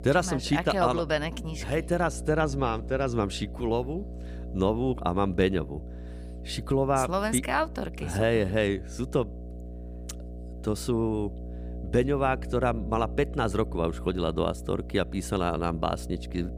čo som číta... Aké obľúbené knižky? hej, teraz, teraz, mám, teraz mám Šikulovu novú a mám Beňovú. Šiklová... Slovenské Pi... autorky. hej, sú. hej, sú to... To sú Beňová, ktorá mala 15 rokov a už chodila do Astorky a písala nám básničky